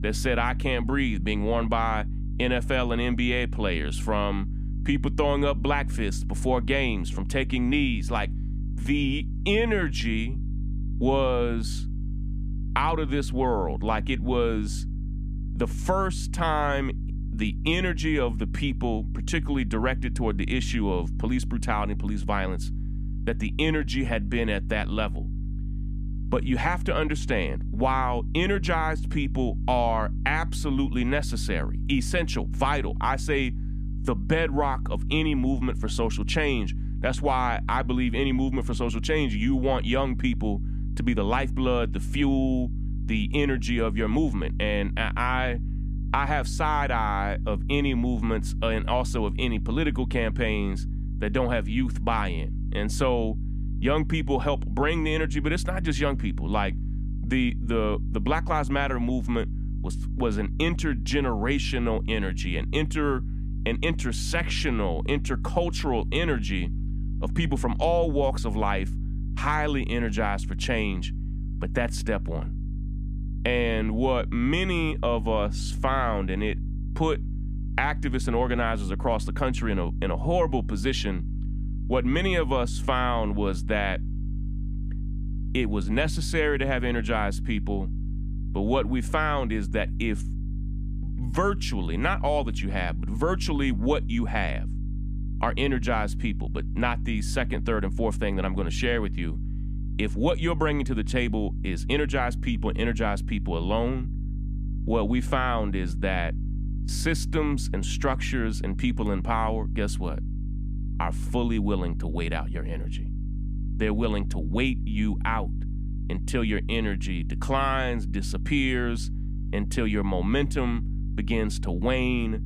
that said, I can't breathe, being worn by NFL and NBA players, from people throwing up black fists before games, from taking knees. Like the energy was out of this world. Like it was the first time. The energy of the people, particularly directed toward the issue of police brutality and police violence, that the energy had been at that level. But you have to understand while energized people are absolutely necessary, essential, vital, I say the bedrock of any movement for social change, that's why I believe any movement for social change, you want young people to be the lifeblood, the fuel, the energy of your movement. And I i have side eye of any movements and also of any political campaigns that don't have youth buy-in and so young people help bring the energy but it's not just young people like the the, the black lives matter movement was was an intergenerational energy and inter an intersectional intercultural energy of people from all walks of life highly energized for change but that's step one and what many of us found, and it put activists and organizers across the country in a, in a horrible position. What many of us found was that it was necessary to have energized people. But what we found is that if virtually, not all that you have, but virtually what you have are energized people, but not the second, third, and fourth thing that I'm going to share with you. If what you're bringing to the table is energized people, energized people alone, what we found is that systems and structures and people in power, guess what? Are fully willing to wait out your energy. They're willing to wait you out until your energy declines, disappears, until your momentum begins to wane.